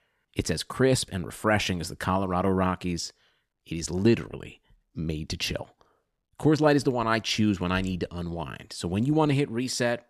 It's as crisp and refreshing as the Colorado Rockies. It is literally made to chill. Coors Light is the one I choose when I need to unwind. So when you want to hit reset,